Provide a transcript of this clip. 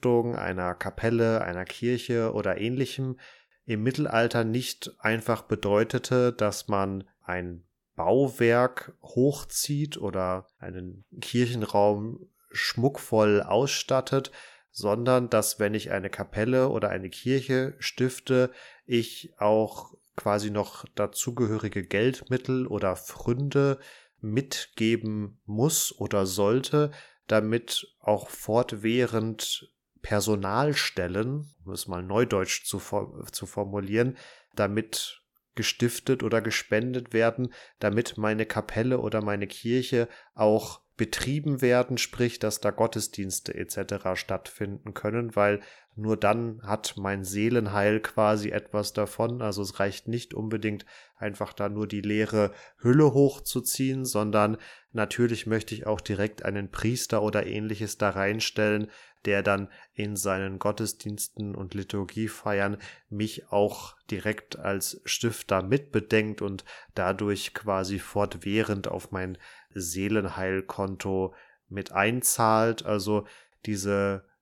einer Kapelle, einer Kirche oder ähnlichem im Mittelalter nicht einfach bedeutete, dass man ein Bauwerk hochzieht oder einen Kirchenraum schmuckvoll ausstattet, sondern dass wenn ich eine Kapelle oder eine Kirche stifte, ich auch quasi noch dazugehörige Geldmittel oder Fründe mitgeben muss oder sollte, damit auch fortwährend Personalstellen, um es mal neudeutsch zu formulieren, damit gestiftet oder gespendet werden, damit meine Kapelle oder meine Kirche auch... Betrieben werden sprich, dass da Gottesdienste etc. stattfinden können, weil nur dann hat mein Seelenheil quasi etwas davon. Also es reicht nicht unbedingt, einfach da nur die leere Hülle hochzuziehen, sondern natürlich möchte ich auch direkt einen Priester oder ähnliches da reinstellen, der dann in seinen Gottesdiensten und Liturgie feiern mich auch direkt als Stifter mitbedenkt und dadurch quasi fortwährend auf mein Seelenheilkonto mit einzahlt. Also diese